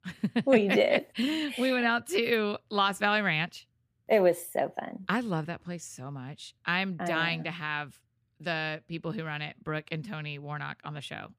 We did. we went out to Lost Valley Ranch. It was so fun. I love that place so much. I'm I dying know. to have the people who run it, Brooke and Tony Warnock on the show.